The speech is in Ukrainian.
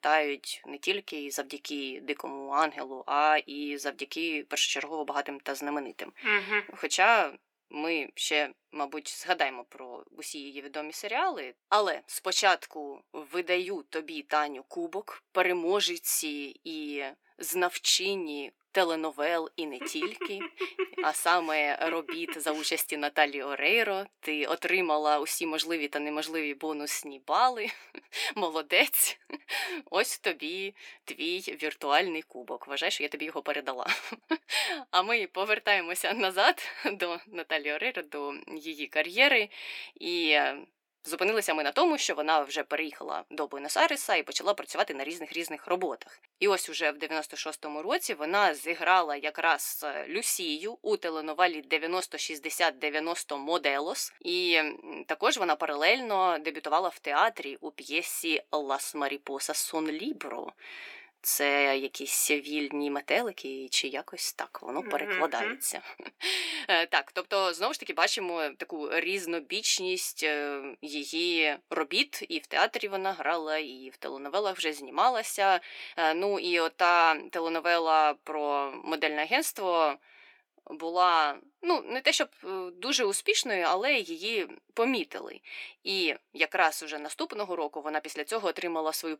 не тільки завдяки дикому ангелу, а і завдяки першочергово багатим та знаменитим. Mm-hmm. Хоча ми ще, мабуть, згадаємо про усі її відомі серіали, але спочатку видаю тобі Таню Кубок, переможеці і знавчині. Теленовел і не тільки, а саме робіт за участі Наталі Орейро. Ти отримала усі можливі та неможливі бонусні бали, молодець. Ось тобі твій віртуальний кубок. Вважає, що я тобі його передала. А ми повертаємося назад до Наталі Орейро, до її кар'єри. І... Зупинилися ми на тому, що вона вже переїхала до Буенос-Айреса і почала працювати на різних різних роботах. І ось уже в 96-му році вона зіграла якраз Люсію у теленовалі «90-60-90 90 моделос, і також вона паралельно дебютувала в театрі у п'єсі Лас Маріпоса сон лібро. Це якісь вільні метелики, чи якось так воно mm-hmm. перекладається. Mm-hmm. Так, тобто, знову ж таки, бачимо таку різнобічність її робіт. І в театрі вона грала, і в теленовелах вже знімалася. Ну і ота от теленовела про модельне агентство – була, ну, не те, щоб дуже успішною, але її помітили. І якраз вже наступного року вона після цього отримала свою